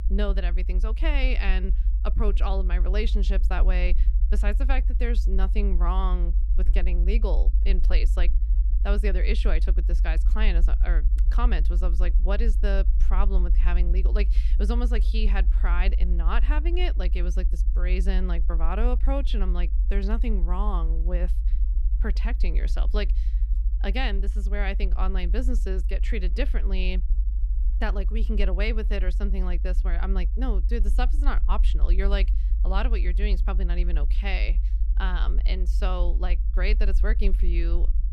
know that everything's okay and approach all of my relationships that way. Besides the fact that there's nothing wrong with getting legal in place like that was the other issue I took with this guy's client as a, or comment was I was like, what is the problem with having legal? Like it was almost like he had pride in not having it. Like it was like this brazen, like bravado approach. And I'm like, there's nothing wrong with protecting yourself. Like again, this is where I think online businesses get treated differently. That like we can get away with it or something like this. Where I'm like, no, dude, the stuff is not optional. You're like a lot of what you're doing is probably not even okay. Um, and so like, great that it's working for you.